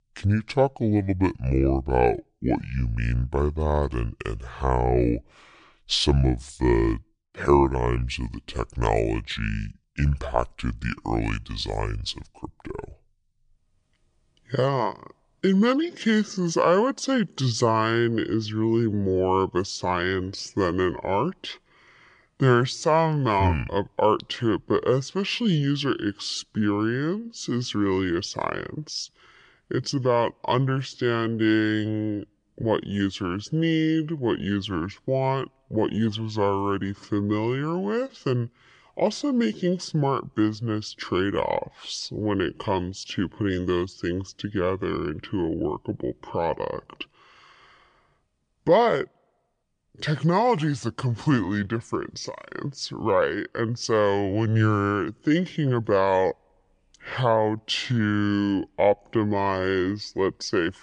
Can you talk a little bit more about what you mean by that and, and how some of the paradigms of the technology impacted the early designs of crypto? Yeah, in many cases, I would say design is really more of a science than an art. There's some amount hmm. of art to it, but especially user experience is really a science. It's about understanding what users need, what users want, what users are already familiar with, and also making smart business trade offs when it comes to putting those things together into a workable product but technology is a completely different science right and so when you're thinking about how to optimize let's say